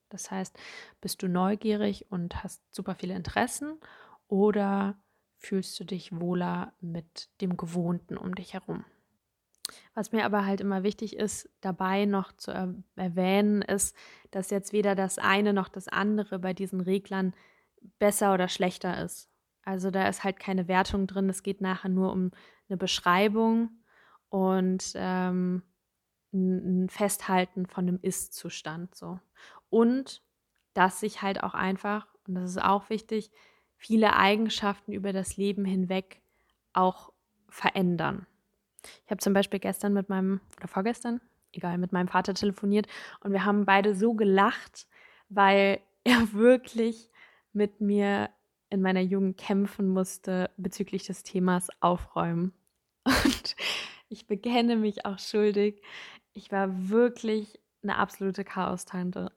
Das heißt, bist du neugierig und hast super viele Interessen oder fühlst du dich wohler mit dem Gewohnten um dich herum? Was mir aber halt immer wichtig ist dabei noch zu erwähnen, ist, dass jetzt weder das eine noch das andere bei diesen Reglern besser oder schlechter ist. Also da ist halt keine Wertung drin. Es geht nachher nur um eine Beschreibung und ähm, ein Festhalten von dem Ist-Zustand so. Und dass sich halt auch einfach und das ist auch wichtig, viele Eigenschaften über das Leben hinweg auch verändern. Ich habe zum Beispiel gestern mit meinem, oder vorgestern, egal, mit meinem Vater telefoniert und wir haben beide so gelacht, weil er wirklich mit mir in meiner Jugend kämpfen musste bezüglich des Themas Aufräumen. Und ich bekenne mich auch schuldig. Ich war wirklich eine absolute Chaos-Tante.